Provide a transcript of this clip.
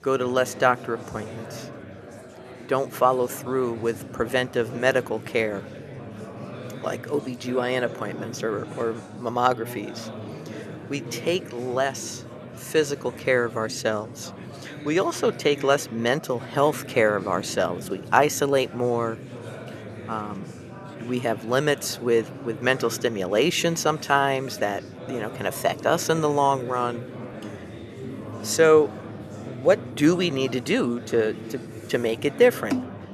go to less doctor appointments, don't follow through with preventive medical care like obgyn appointments or, or mammographies we take less physical care of ourselves we also take less mental health care of ourselves we isolate more um, we have limits with, with mental stimulation sometimes that you know can affect us in the long run so what do we need to do to to, to make it different